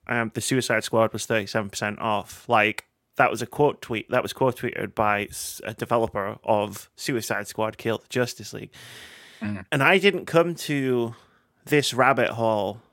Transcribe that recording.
Um, the Suicide Squad was 37 percent off. Like that was a quote tweet. That was quote tweeted by a developer of Suicide Squad killed Justice League. And I didn't come to this rabbit hole